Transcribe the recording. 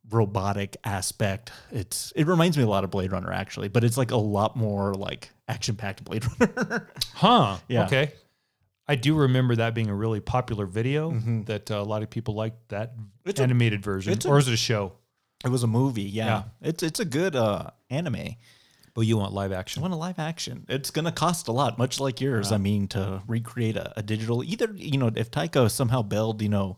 robotic aspect. It's it reminds me a lot of Blade Runner, actually, but it's like a lot more like action packed Blade Runner, huh? Yeah. Okay. I do remember that being a really popular video mm-hmm. that uh, a lot of people liked that it's animated a, version. It's a, or is it a show? It was a movie, yeah. yeah. It's it's a good uh, anime. But you want live action? I want a live action. It's going to cost a lot, much like yours, yeah. I mean, to uh, recreate a, a digital. Either, you know, if Taiko somehow belled, you know,